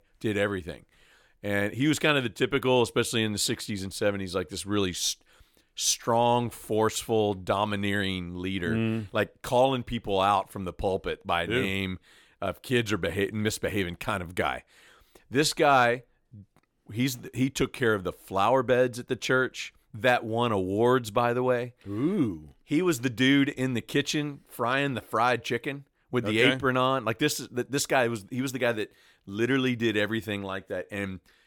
did everything and he was kind of the typical especially in the 60s and 70s like this really st- strong forceful domineering leader mm. like calling people out from the pulpit by yeah. name of kids are behaving misbehaving kind of guy. this guy he's he took care of the flower beds at the church that won awards, by the way. Ooh, he was the dude in the kitchen frying the fried chicken with the okay. apron on. like this is this guy was he was the guy that literally did everything like that. and